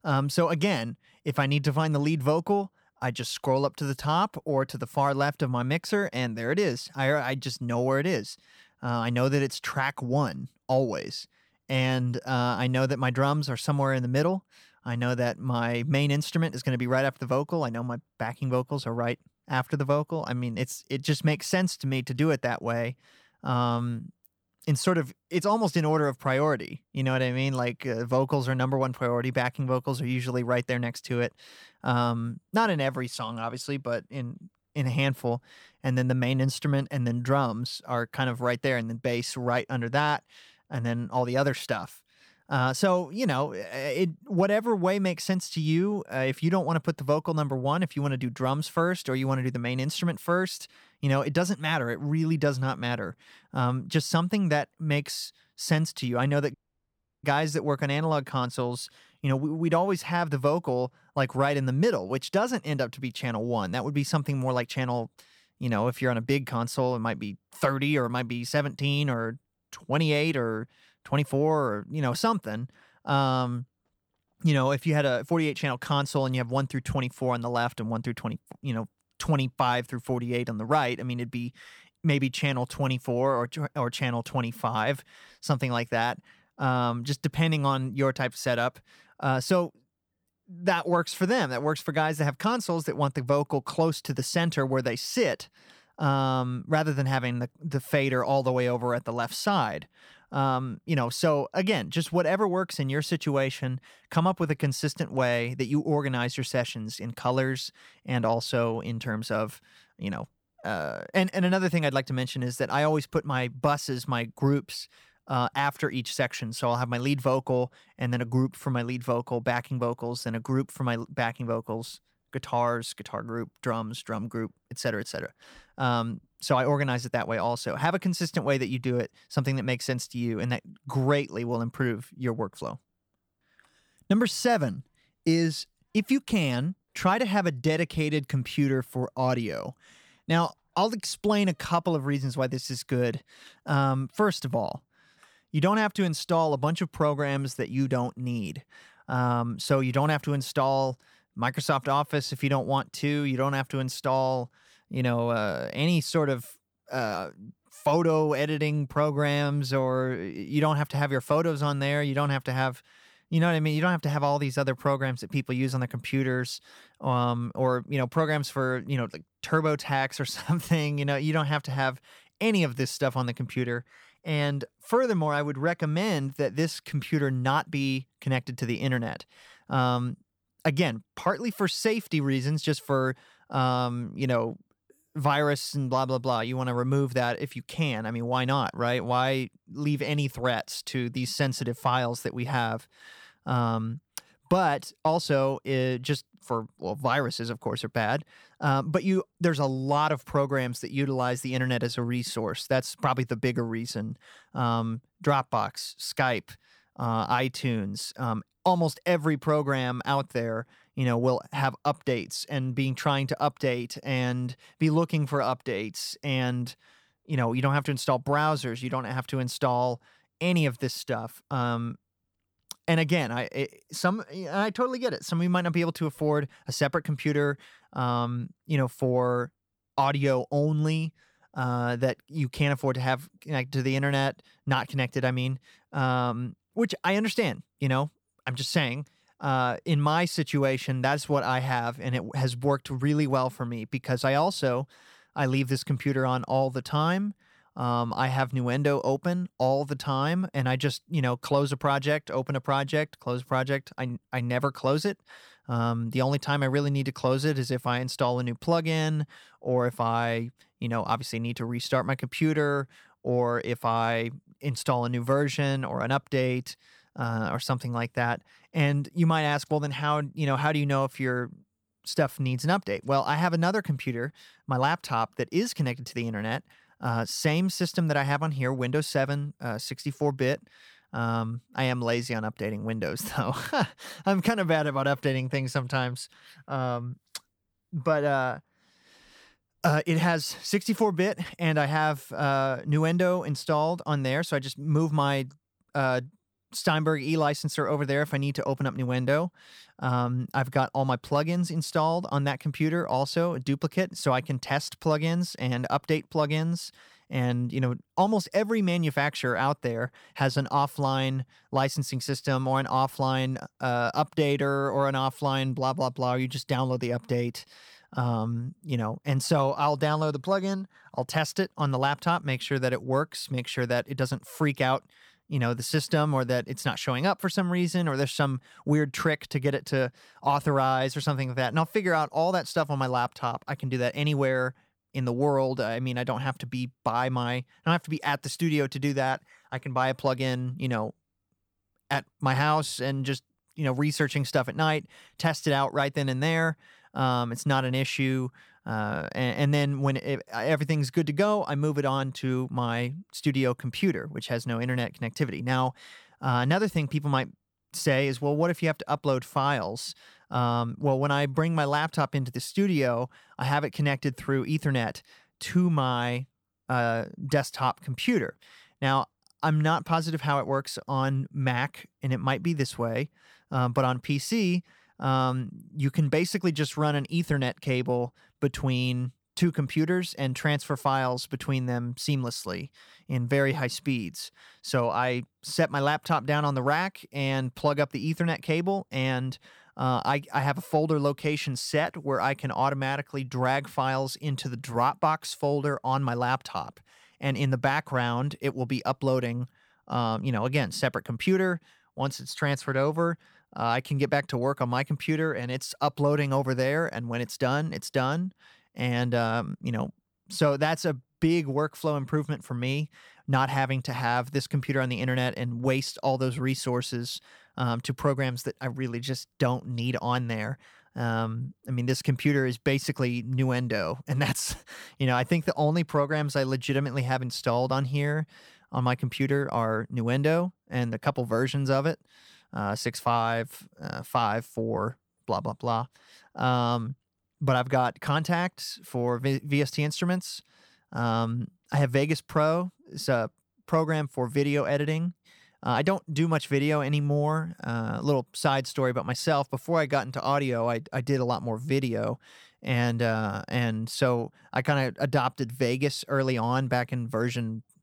Um, so again, if I need to find the lead vocal, I just scroll up to the top or to the far left of my mixer, and there it is. I I just know where it is. Uh, I know that it's track one always, and uh, I know that my drums are somewhere in the middle. I know that my main instrument is going to be right after the vocal. I know my backing vocals are right after the vocal. I mean, it's it just makes sense to me to do it that way. Um, in sort of, it's almost in order of priority. You know what I mean? Like uh, vocals are number one priority. Backing vocals are usually right there next to it. Um, not in every song, obviously, but in in a handful. And then the main instrument, and then drums are kind of right there. And then bass right under that. And then all the other stuff. Uh, so, you know, it, whatever way makes sense to you, uh, if you don't want to put the vocal number one, if you want to do drums first or you want to do the main instrument first, you know, it doesn't matter. It really does not matter. Um, just something that makes sense to you. I know that guys that work on analog consoles, you know, we, we'd always have the vocal like right in the middle, which doesn't end up to be channel one. That would be something more like channel, you know, if you're on a big console, it might be 30 or it might be 17 or 28 or 24 or, you know, something. Um, you know, if you had a forty-eight channel console and you have one through twenty-four on the left and one through twenty, you know, twenty-five through forty-eight on the right, I mean, it'd be maybe channel twenty-four or or channel twenty-five, something like that. Um, just depending on your type of setup. Uh, so that works for them. That works for guys that have consoles that want the vocal close to the center where they sit. Um, rather than having the, the fader all the way over at the left side, um, you know. So again, just whatever works in your situation, come up with a consistent way that you organize your sessions in colors and also in terms of you know. Uh, and and another thing I'd like to mention is that I always put my buses, my groups, uh, after each section. So I'll have my lead vocal and then a group for my lead vocal, backing vocals, and a group for my l- backing vocals. Guitars, guitar group, drums, drum group, etc., cetera, etc. Cetera. Um, so I organize it that way. Also, have a consistent way that you do it. Something that makes sense to you, and that greatly will improve your workflow. Number seven is: if you can, try to have a dedicated computer for audio. Now, I'll explain a couple of reasons why this is good. Um, first of all, you don't have to install a bunch of programs that you don't need. Um, so you don't have to install microsoft office if you don't want to you don't have to install you know uh, any sort of uh, photo editing programs or you don't have to have your photos on there you don't have to have you know what i mean you don't have to have all these other programs that people use on their computers um, or you know programs for you know like turbotax or something you know you don't have to have any of this stuff on the computer and furthermore i would recommend that this computer not be connected to the internet um, Again, partly for safety reasons, just for um, you know, virus and blah blah blah. You want to remove that if you can. I mean, why not, right? Why leave any threats to these sensitive files that we have? Um, but also, it, just for well, viruses, of course, are bad. Uh, but you, there's a lot of programs that utilize the internet as a resource. That's probably the bigger reason. Um, Dropbox, Skype, uh, iTunes. Um, almost every program out there, you know, will have updates and being trying to update and be looking for updates. And, you know, you don't have to install browsers. You don't have to install any of this stuff. Um, and again, I, it, some, I totally get it. Some of you might not be able to afford a separate computer, um, you know, for audio only, uh, that you can't afford to have connected to the internet, not connected. I mean, um, which I understand, you know, i'm just saying uh, in my situation that's what i have and it has worked really well for me because i also i leave this computer on all the time um, i have nuendo open all the time and i just you know close a project open a project close a project i, I never close it um, the only time i really need to close it is if i install a new plugin or if i you know obviously need to restart my computer or if i install a new version or an update uh, or something like that. And you might ask, well, then how you know how do you know if your stuff needs an update? Well, I have another computer, my laptop, that is connected to the internet. Uh, same system that I have on here, Windows 7, 64 uh, bit. Um, I am lazy on updating Windows, though. I'm kind of bad about updating things sometimes. Um, but uh, uh, it has 64 bit, and I have uh, Nuendo installed on there. So I just move my. Uh, steinberg e-licensor over there if i need to open up Newendo. Um, i've got all my plugins installed on that computer also a duplicate so i can test plugins and update plugins and you know almost every manufacturer out there has an offline licensing system or an offline uh, updater or an offline blah blah blah you just download the update um, you know and so i'll download the plugin i'll test it on the laptop make sure that it works make sure that it doesn't freak out you know, the system, or that it's not showing up for some reason, or there's some weird trick to get it to authorize, or something like that. And I'll figure out all that stuff on my laptop. I can do that anywhere in the world. I mean, I don't have to be by my, I don't have to be at the studio to do that. I can buy a plugin, you know, at my house and just, you know, researching stuff at night, test it out right then and there. Um, it's not an issue. Uh, and, and then when it, everything's good to go, I move it on to my studio computer, which has no internet connectivity. Now, uh, another thing people might say is well, what if you have to upload files? Um, well, when I bring my laptop into the studio, I have it connected through Ethernet to my uh, desktop computer. Now, I'm not positive how it works on Mac, and it might be this way, uh, but on PC, um, you can basically just run an Ethernet cable between two computers and transfer files between them seamlessly in very high speeds. So I set my laptop down on the rack and plug up the Ethernet cable, and uh, I, I have a folder location set where I can automatically drag files into the Dropbox folder on my laptop. And in the background, it will be uploading, um, you know, again, separate computer. Once it's transferred over, Uh, I can get back to work on my computer and it's uploading over there. And when it's done, it's done. And, um, you know, so that's a big workflow improvement for me, not having to have this computer on the internet and waste all those resources um, to programs that I really just don't need on there. Um, I mean, this computer is basically Nuendo. And that's, you know, I think the only programs I legitimately have installed on here on my computer are Nuendo and a couple versions of it uh, six, five, uh five, 4 blah blah blah um but i've got contacts for v- vst instruments um i have vegas pro it's a program for video editing uh, i don't do much video anymore a uh, little side story about myself before i got into audio i, I did a lot more video and uh, and so i kind of adopted vegas early on back in version